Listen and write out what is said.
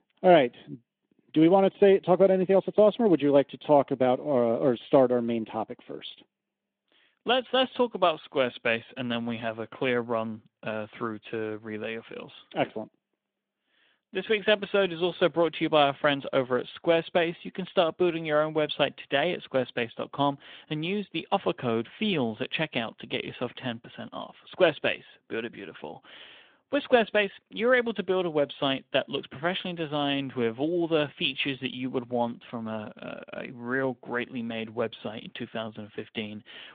All right. Do we want to say talk about anything else that's awesome, or would you like to talk about our, or start our main topic first? Let's let's talk about Squarespace and then we have a clear run uh, through to relay your feels. Excellent. This week's episode is also brought to you by our friends over at Squarespace. You can start building your own website today at squarespace.com and use the offer code FEELS at checkout to get yourself 10% off. Squarespace, build it beautiful. With Squarespace, you're able to build a website that looks professionally designed with all the features that you would want from a, a, a real greatly made website in